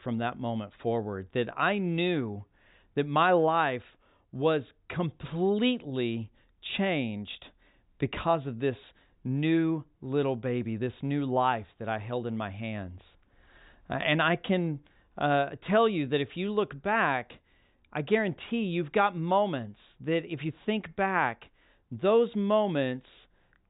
from that moment forward. That I knew that my life was completely changed because of this new little baby, this new life that I held in my hands. And I can uh, tell you that if you look back, I guarantee you've got moments that if you think back, those moments